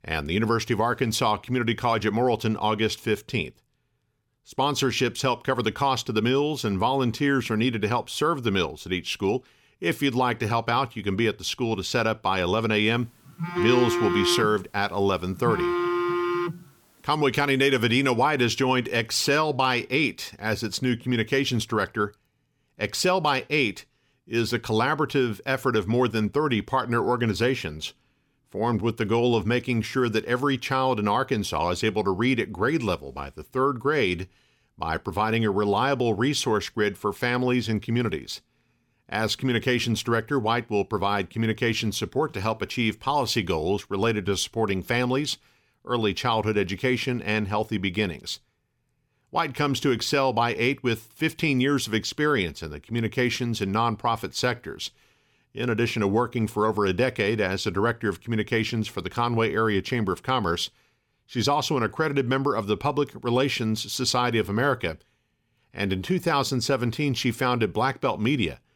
and the University of Arkansas Community College at Morrilton August 15th. Sponsorships help cover the cost of the meals, and volunteers are needed to help serve the meals at each school. If you'd like to help out, you can be at the school to set up by 11 a.m. Meals will be served at 1130. Conway County native Adina White has joined Excel by 8 as its new communications director. Excel by 8 is a collaborative effort of more than 30 partner organizations formed with the goal of making sure that every child in Arkansas is able to read at grade level by the third grade by providing a reliable resource grid for families and communities. As communications director, White will provide communication support to help achieve policy goals related to supporting families... Early childhood education, and healthy beginnings. White comes to excel by eight with 15 years of experience in the communications and nonprofit sectors. In addition to working for over a decade as a director of communications for the Conway Area Chamber of Commerce, she's also an accredited member of the Public Relations Society of America. And in 2017, she founded Black Belt Media,